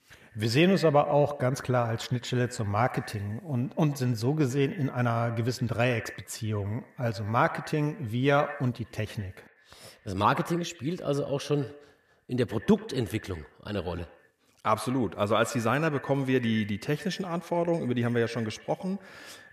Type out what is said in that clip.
Wir sehen uns aber auch ganz klar als Schnittstelle zum Marketing und, und sind so gesehen in einer gewissen Dreiecksbeziehung. Also Marketing, wir und die Technik. Das Marketing spielt also auch schon in der Produktentwicklung eine Rolle. Absolut. Also, als Designer bekommen wir die, die technischen Anforderungen, über die haben wir ja schon gesprochen.